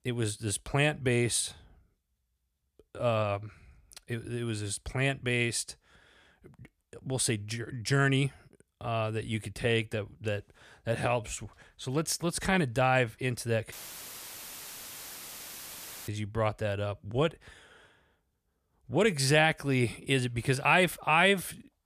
it was this plant-based uh, it, it was this plant-based, We'll say jir- journey uh, that you could take that that that helps. So let's let's kind of dive into that because you brought that up. What What exactly is it because i I've, I've